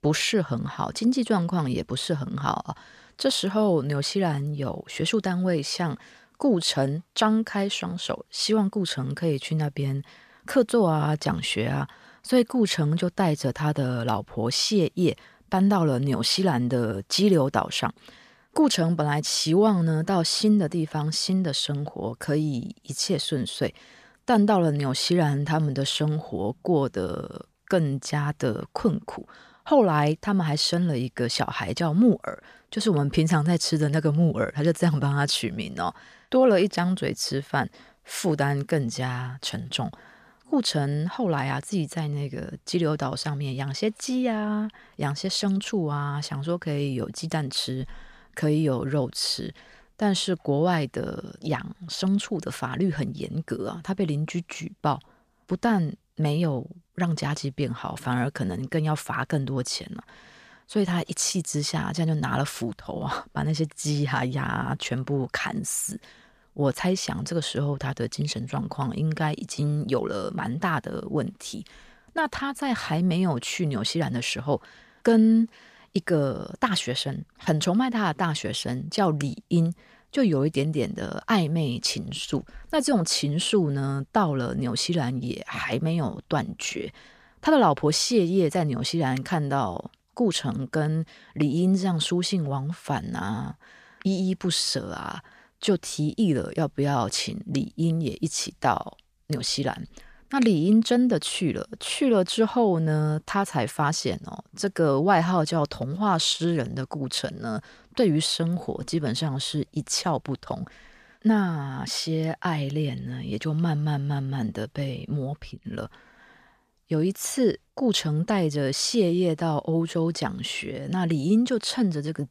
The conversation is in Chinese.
不是很好，经济状况也不是很好啊。这时候纽西兰有学术单位向。顾城张开双手，希望顾城可以去那边客座啊、讲学啊，所以顾城就带着他的老婆谢烨搬到了纽西兰的激流岛上。顾城本来希望呢，到新的地方、新的生活可以一切顺遂，但到了纽西兰，他们的生活过得更加的困苦。后来他们还生了一个小孩，叫木耳。就是我们平常在吃的那个木耳，他就这样帮他取名哦。多了一张嘴吃饭，负担更加沉重。顾城后来啊，自己在那个鸡流岛上面养些鸡啊，养些牲畜啊，想说可以有鸡蛋吃，可以有肉吃。但是国外的养牲畜的法律很严格啊，他被邻居举报，不但没有让家鸡变好，反而可能更要罚更多钱了、啊。所以他一气之下，这样就拿了斧头啊，把那些鸡、啊、哈鸭啊全部砍死。我猜想这个时候他的精神状况应该已经有了蛮大的问题。那他在还没有去纽西兰的时候，跟一个大学生很崇拜他的大学生叫李英，就有一点点的暧昧情愫。那这种情愫呢，到了纽西兰也还没有断绝。他的老婆谢叶在纽西兰看到。顾城跟李英这样书信往返啊，依依不舍啊，就提议了要不要请李英也一起到纽西兰。那李英真的去了，去了之后呢，他才发现哦，这个外号叫童话诗人的顾城呢，对于生活基本上是一窍不通。那些爱恋呢，也就慢慢慢慢的被磨平了。有一次，顾城带着谢烨到欧洲讲学，那李英就趁着这个